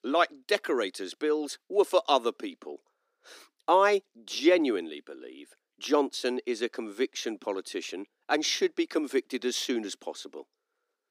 like decorators' bills, were for other people. I genuinely believe Johnson is a conviction politician and should be convicted as soon as possible.